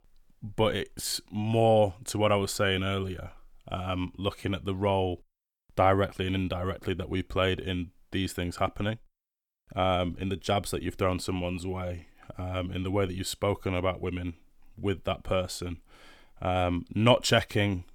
but it's more to what i was saying earlier, um, looking at the role. Directly and indirectly, that we played in these things happening, um, in the jabs that you've thrown someone's way, um, in the way that you've spoken about women with that person, um, not checking